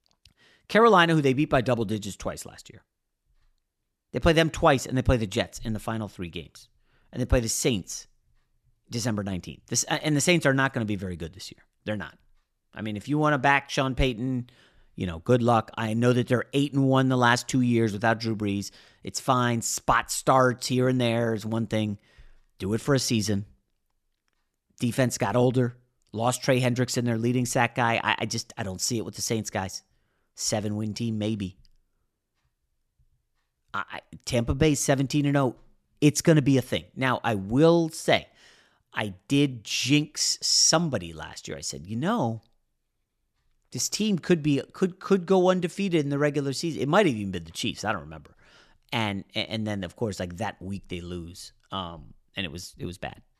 carolina who they beat by double digits twice last year they play them twice and they play the jets in the final three games and they play the saints december 19th this, and the saints are not going to be very good this year they're not i mean if you want to back sean payton you know, good luck. I know that they're eight and one the last two years without Drew Brees. It's fine. Spot starts here and there is one thing. Do it for a season. Defense got older. Lost Trey Hendricks in their leading sack guy. I, I just I don't see it with the Saints guys. Seven win team maybe. I, I Tampa Bay seventeen and zero. It's going to be a thing. Now I will say, I did jinx somebody last year. I said, you know. This team could be could could go undefeated in the regular season. It might have even been the Chiefs, I don't remember. And and then of course, like that week they lose. Um and it was it was bad.